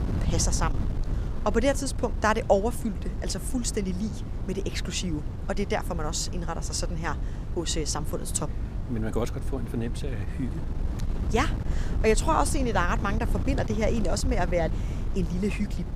passer sammen. Og på det her tidspunkt, der er det overfyldte, altså fuldstændig lige med det eksklusive. Og det er derfor, man også indretter sig sådan her hos samfundets top. Men man kan også godt få en fornemmelse af hygge Ja, og jeg tror også egentlig, at der er ret mange, der forbinder det her egentlig også med at være en lille hyggelig